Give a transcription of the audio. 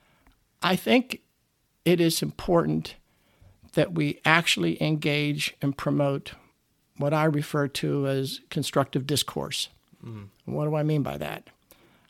I think it is important that we actually engage and promote what I refer to as constructive discourse. Mm. What do I mean by that?